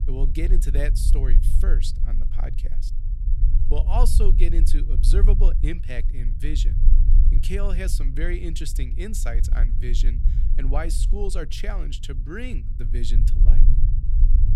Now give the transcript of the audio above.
And we'll get into that story first on the podcast. We'll also get into observable impact and vision. And Kale has some very interesting insights on vision and why schools are challenged to bring the vision to life.